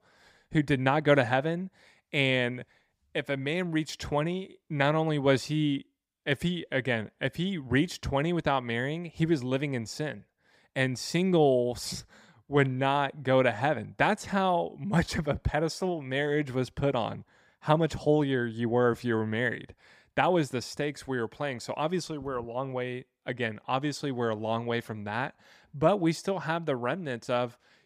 who did not go to heaven and if a man reached 20 not only was he if he, again, if he reached 20 without marrying, he was living in sin. And singles would not go to heaven. That's how much of a pedestal marriage was put on. How much holier you were if you were married. That was the stakes we were playing. So obviously, we're a long way, again, obviously, we're a long way from that. But we still have the remnants of,